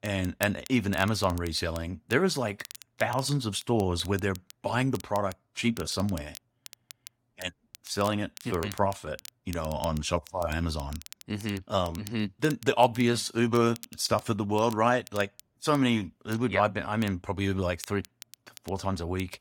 and, and even Amazon reselling, there is like thousands of stores where they're buying the product cheaper somewhere and selling it for mm-hmm. a profit, you know, on Shopify, or Amazon, mm-hmm. um, mm-hmm. the, the obvious Uber stuff of the world. Right. Like so many, Uber, yep. I've been, I'm in probably Uber like three, four times a week,